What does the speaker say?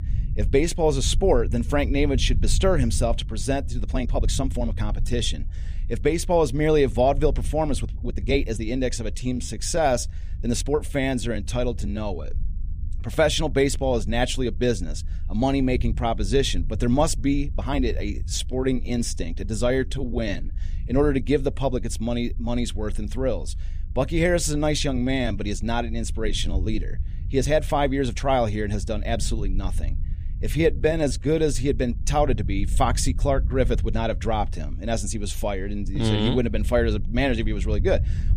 If baseball is a sport, then Frank Navid should bestir himself to present to the playing public some form of competition. If baseball is merely a vaudeville performance with, with the gate as the index of a team's success, then the sport fans are entitled to know it. Professional baseball is naturally a business, a money making proposition, but there must be behind it a sporting instinct, a desire to win in order to give the public its money money's worth and thrills. Bucky Harris is a nice young man, but he is not an inspirational leader. He has had five years of trial here and has done absolutely nothing. If he had been as good as he had been touted to be, Foxy Clark Griffith would not have dropped him. In essence, he was fired and he, mm-hmm. said he wouldn't have been fired as a manager if he was really good.